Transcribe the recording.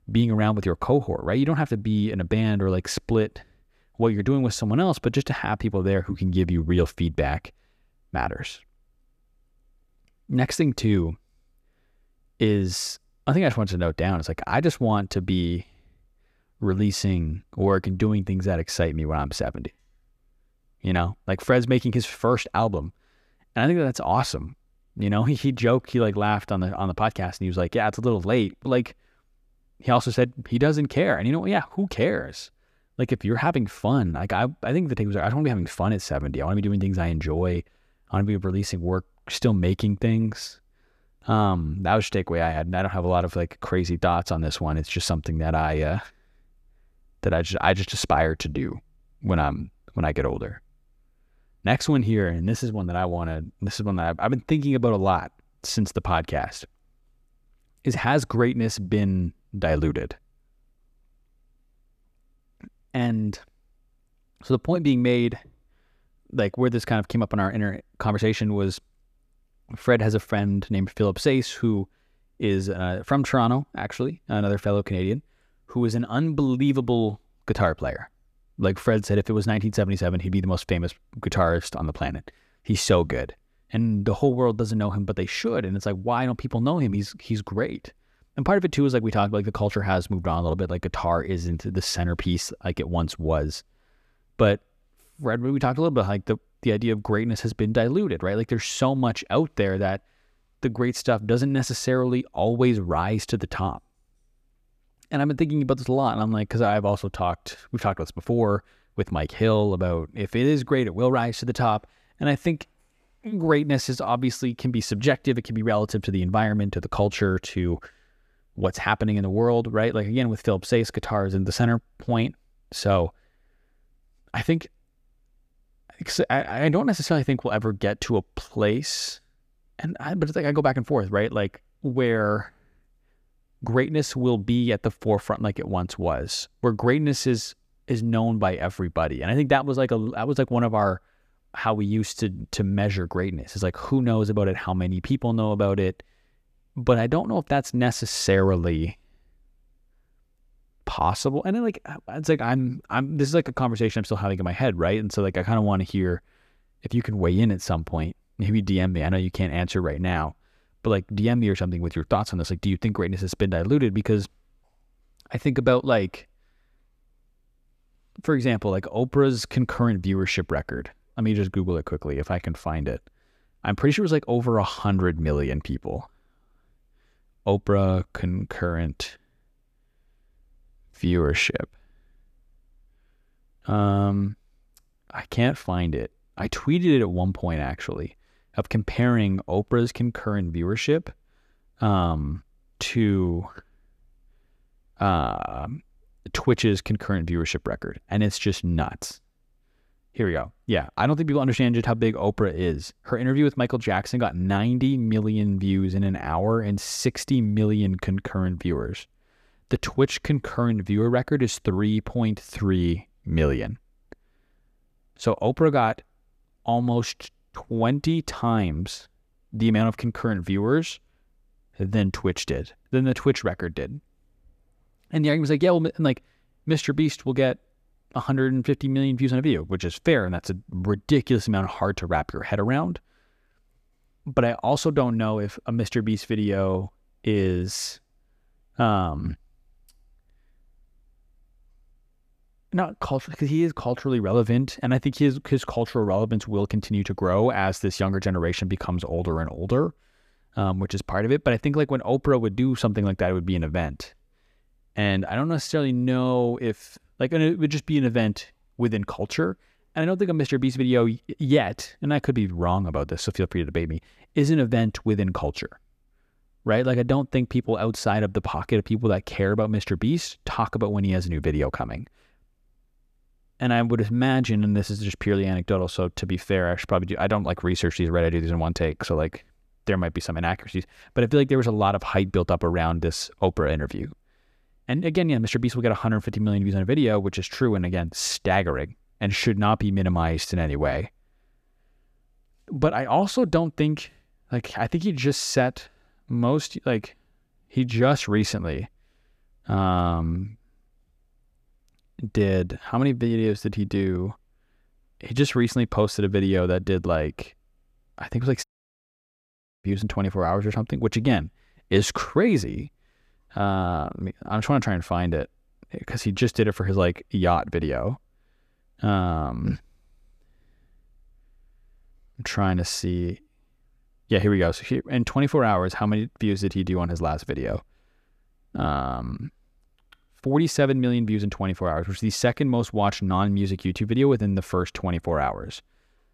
being around with your cohort, right? You don't have to be in a band or like split what you're doing with someone else, but just to have people there who can give you real feedback matters. Next thing, too, is, I think I just wanted to note down, it's like, I just want to be releasing work and doing things that excite me when I'm 70, you know? Like, Fred's making his first album, and I think that that's awesome, you know? He, he joked, he, like, laughed on the on the podcast, and he was like, yeah, it's a little late. But like, he also said he doesn't care, and, you know, yeah, who cares? Like, if you're having fun, like, I, I think the thing was, I do want to be having fun at 70. I want to be doing things I enjoy. I want to be releasing work still making things um that was a takeaway i had and i don't have a lot of like crazy thoughts on this one it's just something that i uh that i just i just aspire to do when i'm when i get older next one here and this is one that i wanted this is one that i've, I've been thinking about a lot since the podcast is has greatness been diluted and so the point being made like where this kind of came up in our inner conversation was Fred has a friend named Philip Sace who is uh, from Toronto, actually another fellow Canadian who is an unbelievable guitar player. Like Fred said, if it was 1977, he'd be the most famous guitarist on the planet. He's so good, and the whole world doesn't know him, but they should. And it's like, why don't people know him? He's he's great. And part of it too is like we talked about, like the culture has moved on a little bit. Like guitar isn't the centerpiece like it once was. But Fred, we we talked a little bit like the the idea of greatness has been diluted, right? Like, there's so much out there that the great stuff doesn't necessarily always rise to the top. And I've been thinking about this a lot, and I'm like, because I've also talked, we've talked about this before with Mike Hill about if it is great, it will rise to the top. And I think greatness is obviously can be subjective. It can be relative to the environment, to the culture, to what's happening in the world, right? Like again, with Philip Sace, guitar guitars in the center point. So I think. I, I don't necessarily think we'll ever get to a place, and I, but it's like I go back and forth, right? Like where greatness will be at the forefront, like it once was, where greatness is is known by everybody. And I think that was like a that was like one of our how we used to to measure greatness is like who knows about it, how many people know about it. But I don't know if that's necessarily. Possible and then like it's like I'm I'm this is like a conversation I'm still having in my head right and so like I kind of want to hear if you can weigh in at some point maybe DM me I know you can't answer right now but like DM me or something with your thoughts on this like do you think greatness has been diluted because I think about like for example like Oprah's concurrent viewership record let me just Google it quickly if I can find it I'm pretty sure it was like over a hundred million people Oprah concurrent. Viewership. Um, I can't find it. I tweeted it at one point actually of comparing Oprah's concurrent viewership um to um uh, Twitch's concurrent viewership record. And it's just nuts. Here we go. Yeah. I don't think people understand just how big Oprah is. Her interview with Michael Jackson got 90 million views in an hour and 60 million concurrent viewers. The Twitch concurrent viewer record is 3.3 million. So Oprah got almost 20 times the amount of concurrent viewers than Twitch did, than the Twitch record did. And the argument was like, yeah, well, and like, Mr. Beast will get 150 million views on a video, which is fair. And that's a ridiculous amount hard to wrap your head around. But I also don't know if a Mr. Beast video is. um. Not cultural because he is culturally relevant, and I think his his cultural relevance will continue to grow as this younger generation becomes older and older, um, which is part of it. But I think like when Oprah would do something like that, it would be an event, and I don't necessarily know if like and it would just be an event within culture. And I don't think a Mr. Beast video yet, and I could be wrong about this, so feel free to debate me. Is an event within culture, right? Like I don't think people outside of the pocket of people that care about Mr. Beast talk about when he has a new video coming and i would imagine and this is just purely anecdotal so to be fair i should probably do i don't like research these right i do these in one take so like there might be some inaccuracies but i feel like there was a lot of hype built up around this oprah interview and again yeah mr beast will get 150 million views on a video which is true and again staggering and should not be minimized in any way but i also don't think like i think he just set most like he just recently um did how many videos did he do he just recently posted a video that did like i think it was like views in twenty four hours or something which again is crazy uh I'm mean, just trying to try and find it because he just did it for his like yacht video um I'm trying to see yeah here we go so here in twenty four hours how many views did he do on his last video um 47 million views in 24 hours, which is the second most watched non-music YouTube video within the first 24 hours.